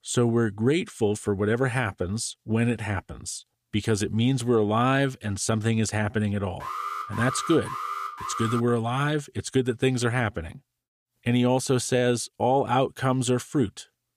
So we're grateful for whatever happens when it happens because it means we're alive and something is happening at all. And that's good. It's good that we're alive, it's good that things are happening. And he also says, all outcomes are fruit.